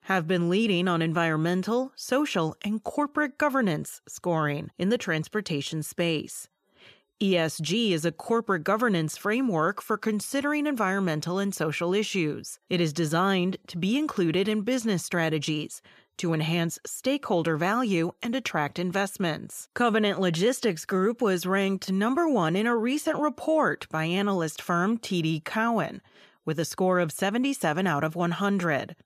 have been leading on environmental, social, and corporate governance scoring in the transportation space. ESG is a corporate governance framework for considering environmental and social issues. It is designed to be included in business strategies. To enhance stakeholder value and attract investments. Covenant Logistics Group was ranked number one in a recent report by analyst firm TD Cowan with a score of 77 out of 100.